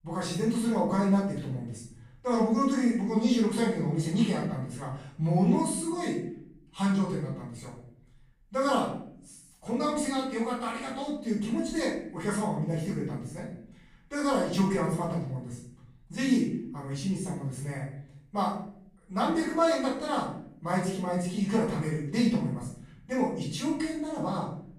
僕は自然とそれがお金になっていくと思うんですだから僕の時僕の26歳の時のお店2軒あったんですがものすごい繁盛店だったんですよだからこんなお店があってよかったありがとうっていう気持ちでお客様はみんな来てくれたんですねだから1億円集まったと思うんですぜひあの石水さんもですね、まあ、何百万円だったら毎月毎月いくら貯めるでいいと思いますでも1億円ならば